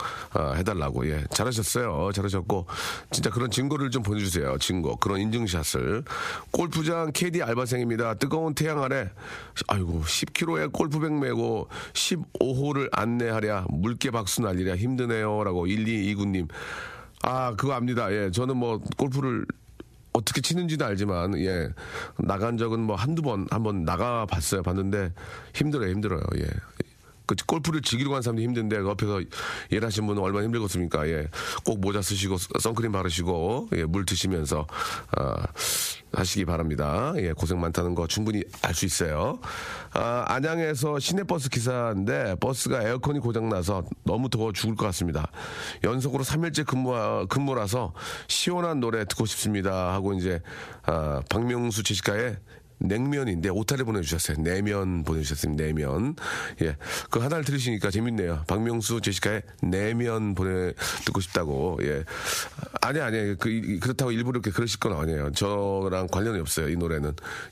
해달라고. 예, 잘하셨어요. 잘하셨고. 진짜 그런 증거를 좀 보내주세요. 증거. 그런 인증샷을. 골프장 KD 알바생입니다. 뜨거운 태양 아래. 아이고 10kg에 골프백 메고 15호를 안내하랴 물개 박수 날리랴 힘드네요라고 1229님아 그거 압니다 예 저는 뭐 골프를 어떻게 치는지도 알지만 예 나간 적은 뭐 한두 번 한번 나가 봤어요 봤는데 힘들어요 힘들어요 예그 골프를 즐기러 한 사람도 힘든데 옆에서 일하신 분은 얼마나 힘들겠습니까 예꼭 모자 쓰시고 선크림 바르시고 예물 드시면서 아 하시기 바랍니다. 예 고생 많다는 거 충분히 알수 있어요. 아 안양에서 시내버스 기사인데 버스가 에어컨이 고장나서 너무 더워 죽을 것 같습니다. 연속으로 3일째근무 근무라서 시원한 노래 듣고 싶습니다. 하고 이제 아 박명수 제시카의 냉면인데 오타를 보내주셨어요. 내면 보내주셨습니다. 내면 예그 하나를 들으시니까 재밌네요. 박명수 제시카의 내면 보내 듣고 싶다고 예. 아니 아니 그 이, 그렇다고 일부러 그렇게 그러실 건 아니에요. 저랑 관련이 없어요. 이 노래는.